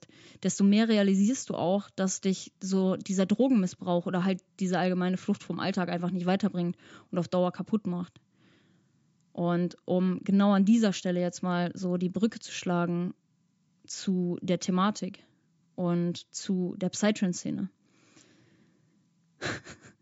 desto mehr realisierst du auch dass dich so dieser Drogenmissbrauch oder halt diese allgemeine Flucht vom Alltag einfach nicht weiterbringt und auf Dauer kaputt macht und um genau an dieser Stelle jetzt mal so die Brücke zu schlagen zu der Thematik und zu der Psytrance-Szene.